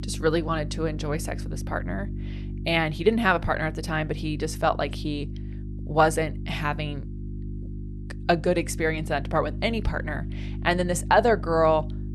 just really wanted to enjoy sex with his partner and he didn't have a partner at the time, but he just felt like he wasn't having a good experience in that department with any partner. And then this other girl,